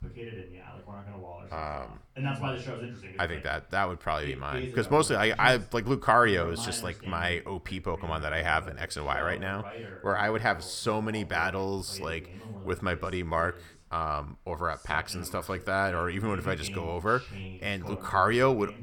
Um, I think that that would probably be mine because mostly I I like Lucario is just like my OP Pokemon that I have in X and Y right now. Where I would have so many battles like with my buddy Mark, um, over at PAX and stuff like that, or even if I just go over. And Lucario would